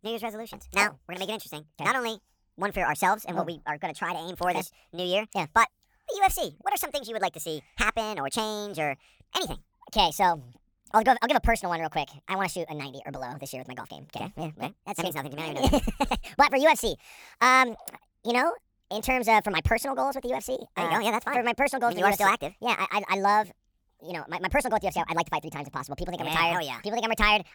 New Year's resolutions. Now, oh. we're going to make it interesting. Okay. Not only one for ourselves and oh. what we are going to try to aim for okay. this new year, yeah. but the UFC. What are some things you would like to see happen or change or anything? Okay, so. I'll go. I'll give a personal one real quick. I want to shoot a ninety or below this year with my golf game. Okay. okay. Yeah. Okay. That's that crazy. means nothing to me. Yeah. I don't even know <that means. laughs> but for UFC, um, you know, in terms of for my personal goals with the UFC, there you uh, go. Yeah, that's fine. For my personal goals, I mean, with you the are UFC, still active. Yeah, I. I, I love. You know, my, my personal goal with the UFC, I'd like to fight three times if possible. People think I'm retired. Oh yeah, yeah, people think I'm retired.